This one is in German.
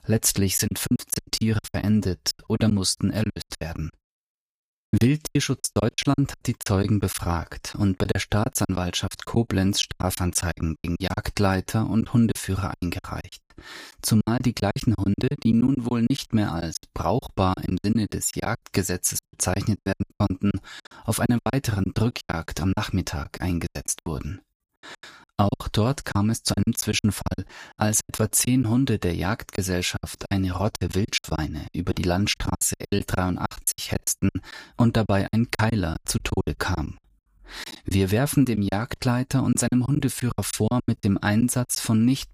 letztlich sind fünfzehn Tiere verendet oder mussten erlöst werden. Wildtierschutz Deutschland hat die Zeugen befragt und bei der Staatsanwaltschaft Koblenz Strafanzeigen gegen Jagdleiter und Hundeführer eingereicht, zumal die gleichen Hunde, die nun wohl nicht mehr als brauchbar im Sinne des Jagdgesetzes bezeichnet werden konnten, auf einer weiteren Drückjagd am Nachmittag eingesetzt wurden. Auch dort kam es zu einem Zwischenfall, als etwa zehn Hunde der Jagdgesellschaft eine Rotte Wildschweine über die Landstraße L83 hetzten und dabei ein Keiler zu Tode kam. Wir werfen dem Jagdleiter und seinem Hundeführer vor, mit dem Einsatz von nicht